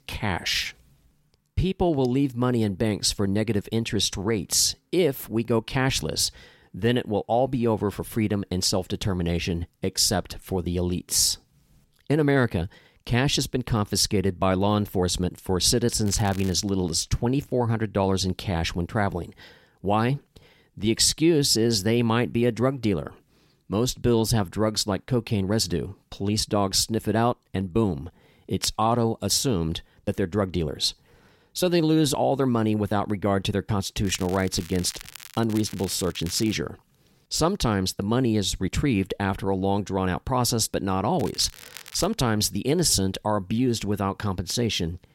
cash. People will leave money in banks for negative interest rates if we go cashless. Then it will all be over for freedom and self determination, except for the elites. In America, cash has been confiscated by law enforcement for citizens having as little as $2,400 in cash when traveling. Why? The excuse is they might be a drug dealer. Most bills have drugs like cocaine residue. Police dogs sniff it out, and boom, it's auto assumed that they're drug dealers. So they lose all their money without regard to their constitutional rights against. Unreasonable search and seizure. Sometimes the money is retrieved after a long, drawn out process, but not always. Sometimes the innocent are abused without compensation